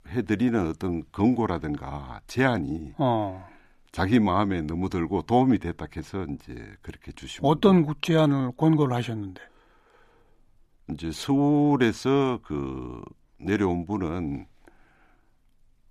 해드리는 어떤 권고라든가 제안이. 어. 자기 마음에 너무 들고 도움이 됐다 그서 이제 그렇게 주시고 어떤 구제안을 권고를 하셨는데 이제 서울에서 그 내려온 분은